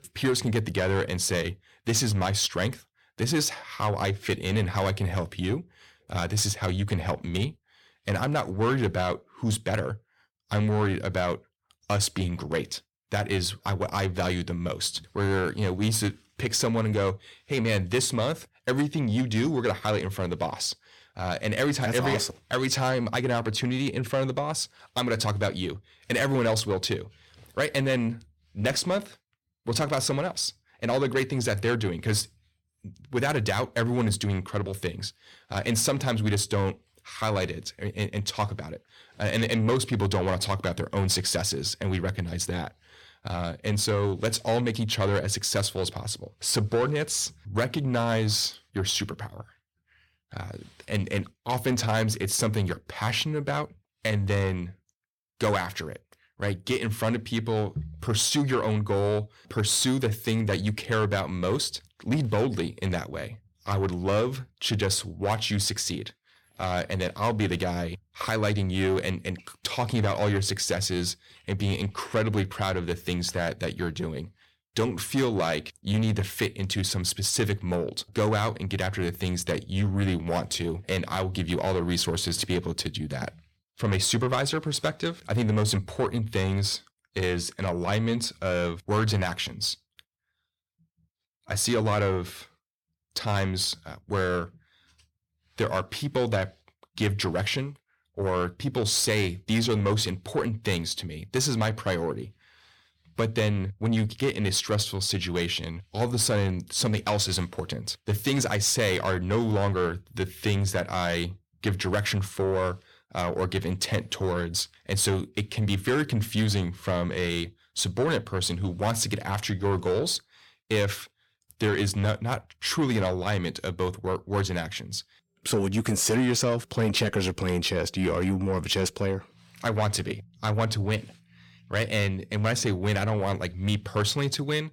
Peers can get together and say, "This is my strength. This is how I fit in and how I can help you. Uh, this is how you can help me. And I'm not worried about who's better. I'm worried about us being great. That is what I value the most. where you know we used to pick someone and go, "Hey, man, this month, everything you do we're going to highlight in front of the boss. Uh, and every time, That's every awesome. every time I get an opportunity in front of the boss, I'm going to talk about you, and everyone else will too, right? And then next month, we'll talk about someone else and all the great things that they're doing. Because without a doubt, everyone is doing incredible things, uh, and sometimes we just don't highlight it and, and talk about it. Uh, and, and most people don't want to talk about their own successes, and we recognize that. Uh, and so let's all make each other as successful as possible. Subordinates, recognize your superpower. Uh, and, and oftentimes it's something you're passionate about, and then go after it, right? Get in front of people, pursue your own goal, pursue the thing that you care about most, lead boldly in that way. I would love to just watch you succeed. Uh, and then I'll be the guy highlighting you and, and talking about all your successes and being incredibly proud of the things that, that you're doing. Don't feel like you need to fit into some specific mold. Go out and get after the things that you really want to, and I will give you all the resources to be able to do that. From a supervisor perspective, I think the most important things is an alignment of words and actions. I see a lot of times where there are people that give direction, or people say, These are the most important things to me, this is my priority. But then, when you get in a stressful situation, all of a sudden something else is important. The things I say are no longer the things that I give direction for uh, or give intent towards. And so it can be very confusing from a subordinate person who wants to get after your goals if there is not, not truly an alignment of both wor- words and actions. So, would you consider yourself playing checkers or playing chess? Do you, are you more of a chess player? I want to be, I want to win. Right and and when I say win, I don't want like me personally to win.